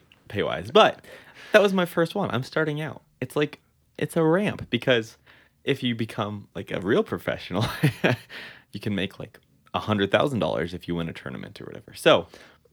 pay wise but that was my first one i'm starting out it's like it's a ramp because if you become like a real professional you can make like $100,000 if you win a tournament or whatever. So,